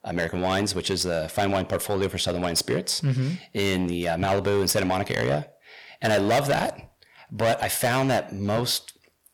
American Wines, which is a fine wine portfolio for Southern Wine Spirits mm-hmm. in the uh, Malibu and Santa Monica area. And I love that. But I found that most